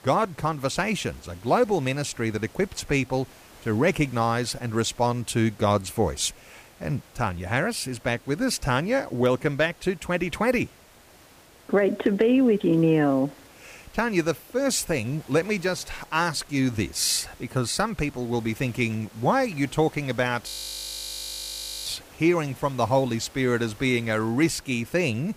God Conversations, a global ministry that equips people to recognize and respond to God's voice. And Tanya Harris is back with us. Tanya, welcome back to 2020. Great to be with you, Neil. Tanya, the first thing, let me just ask you this, because some people will be thinking, why are you talking about hearing from the Holy Spirit as being a risky thing?